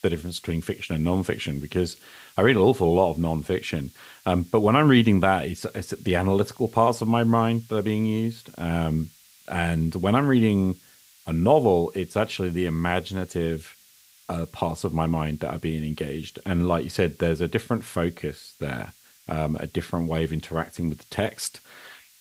difference between fiction and nonfiction because I read an awful lot of nonfiction. Um, But when I'm reading that, it's it's the analytical parts of my mind that are being used. Um, And when I'm reading a novel, it's actually the imaginative uh, parts of my mind that are being engaged. And like you said, there's a different focus there, um, a different way of interacting with the text